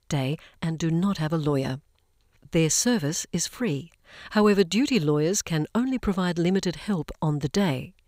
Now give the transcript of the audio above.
day and do not have a lawyer. Their service is free. However, duty lawyers can only provide limited help on the day.